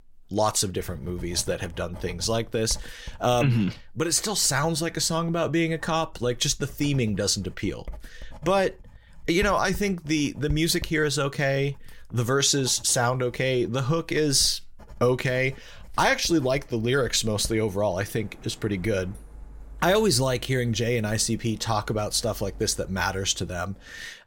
lots of different movies that have done things like this. Um, mm-hmm. But it still sounds like a song about being a cop. Like just the theming doesn't appeal. But you know i think the the music here is okay the verses sound okay the hook is okay i actually like the lyrics mostly overall i think is pretty good i always like hearing jay and icp talk about stuff like this that matters to them